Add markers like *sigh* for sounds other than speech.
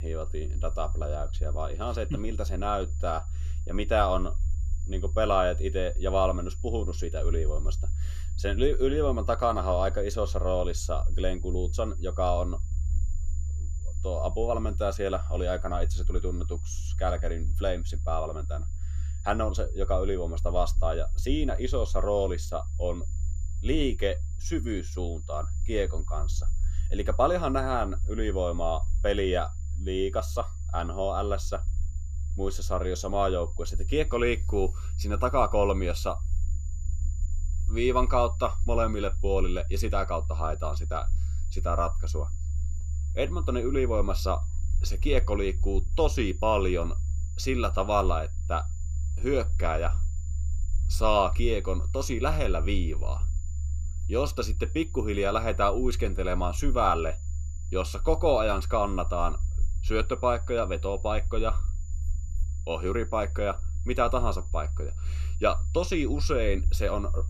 hiivatiin datapläjäyksiä, vaan ihan se, että miltä se *laughs* näyttää ja mitä on niin kuin pelaajat itse ja valmennus puhunut siitä ylivoimasta. Sen ylivoiman takana on aika isossa roolissa Glenn Kulutson, joka on tuo apuvalmentaja siellä, oli aikana itse asiassa tuli tunnetuksi Kälkärin Flamesin päävalmentajana. Hän on se, joka on ylivoimasta vastaa ja siinä isossa roolissa on liike syvyyssuuntaan kiekon kanssa. Eli paljonhan nähdään ylivoimaa peliä liikassa, NHLssä, muissa sarjoissa maajoukkuissa. Että kiekko liikkuu siinä kolmiossa viivan kautta molemmille puolille ja sitä kautta haetaan sitä, sitä, ratkaisua. Edmontonin ylivoimassa se kiekko liikkuu tosi paljon sillä tavalla, että ja saa kiekon tosi lähellä viivaa, josta sitten pikkuhiljaa lähdetään uiskentelemaan syvälle, jossa koko ajan skannataan syöttöpaikkoja, vetopaikkoja, ohjuripaikkoja, mitä tahansa paikkoja. Ja tosi usein se on